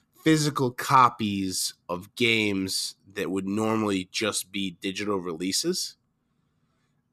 physical copies of games that would normally just be digital releases.